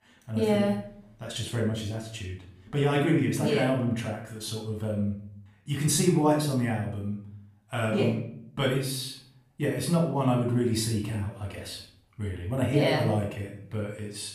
And I yeah. think that's just very much his attitude. But yeah, I agree with you, it's like yeah. an album track that sort of um you can see why it's on the album, um yeah. but it's yeah, it's not one I would really seek out, I guess. Really. When I hear yeah. it I like it, but it's